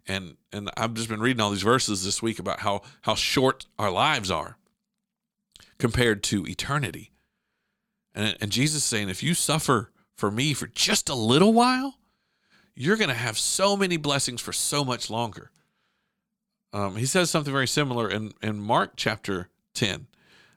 And, and I've just been reading all these verses this week about how, how short our lives are compared to eternity. And, and Jesus is saying, "If you suffer for me for just a little while, you're going to have so many blessings for so much longer." Um, he says something very similar in in Mark chapter ten.